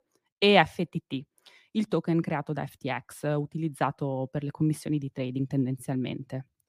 e FTT. Il token creato da FTX, utilizzato per le commissioni di trading tendenzialmente.